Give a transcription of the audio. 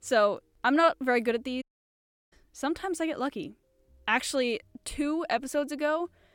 So I'm not very good at these, sometimes I get lucky. Actually, two episodes ago,